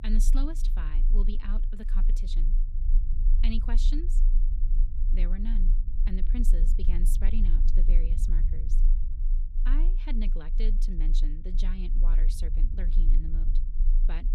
and the slowest five will be out of the competition. Any questions? There were none, and the princes began spreading out to the various markers. I had neglected to mention the giant water serpent lurking in the moat, but